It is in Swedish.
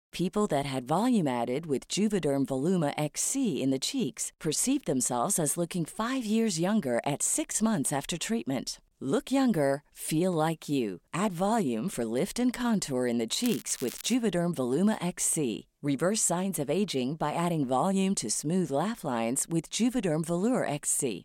people that had volume added with Juvederm Voluma XC in the cheeks perceived themselves as looking 5 years younger at 6 months after treatment. Look younger, feel like you. Add volume for lift and contour in the cheeks with Juvederm Voluma XC. Reverse signs of aging by adding volume to smooth laugh lines with Juvederm Volure XC.